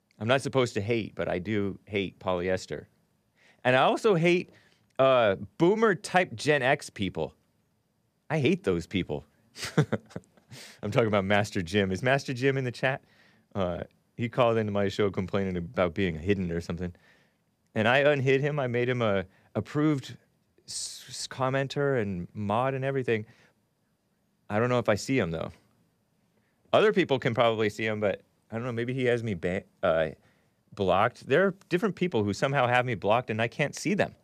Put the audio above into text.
I'm not supposed to hate, but I do hate polyester and i also hate uh, boomer type gen x people i hate those people i'm talking about master jim is master jim in the chat uh, he called into my show complaining about being hidden or something and i unhid him i made him a approved commenter and mod and everything i don't know if i see him though other people can probably see him but i don't know maybe he has me banned uh, Blocked. There are different people who somehow have me blocked and I can't see them.